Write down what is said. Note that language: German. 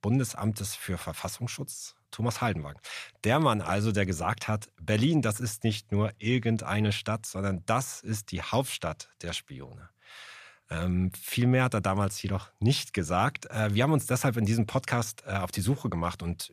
Bundesamtes für Verfassungsschutz, Thomas Haldenwagen. Der Mann also, der gesagt hat, Berlin, das ist nicht nur irgendeine Stadt, sondern das ist die Hauptstadt der Spione. Ähm, viel mehr hat er damals jedoch nicht gesagt. Äh, wir haben uns deshalb in diesem Podcast äh, auf die Suche gemacht und